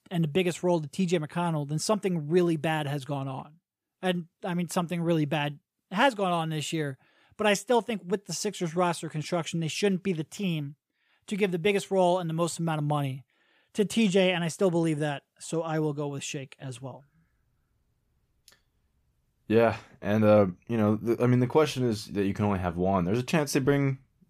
and the biggest role to tj mcconnell then something really bad has gone on and i mean something really bad has gone on this year but i still think with the sixers roster construction they shouldn't be the team to give the biggest role and the most amount of money to tj and i still believe that so i will go with shake as well yeah and uh you know the, i mean the question is that you can only have one there's a chance they bring